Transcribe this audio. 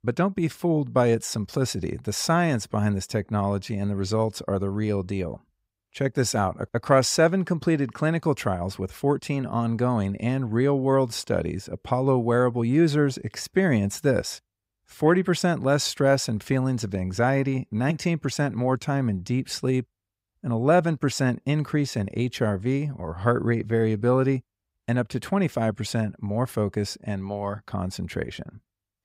But don't be fooled by its simplicity. The science behind this technology and the results are the real deal. Check this out. Across 7 completed clinical trials with 14 ongoing and real-world studies, Apollo wearable users experience this. 40% less stress and feelings of anxiety, 19% more time in deep sleep, an 11% increase in HRV or heart rate variability, and up to 25% more focus and more concentration.